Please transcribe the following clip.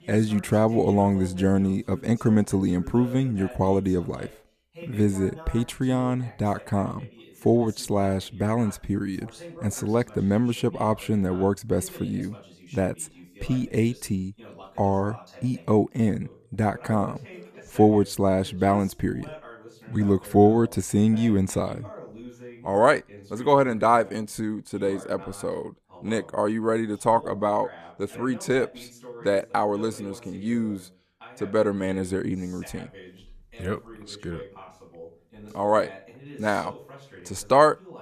as you travel along this journey of incrementally improving your quality of life. Visit patreon.com forward slash balance period. And select the membership option that works best for you. That's P A T R E O N dot com forward slash balance period. We look forward to seeing you inside. All right, let's go ahead and dive into today's episode. Nick, are you ready to talk about the three tips that our listeners can use to better manage their evening routine? Yep, let's get it. All right, now to start.